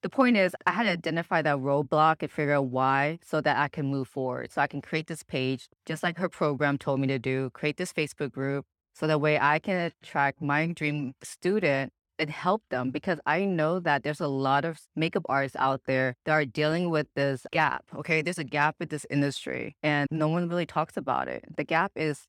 The point is, I had to identify that roadblock and figure out why so that I can move forward. So I can create this page, just like her program told me to do, create this Facebook group so that way I can attract my dream student and help them. Because I know that there's a lot of makeup artists out there that are dealing with this gap. Okay, there's a gap with in this industry, and no one really talks about it. The gap is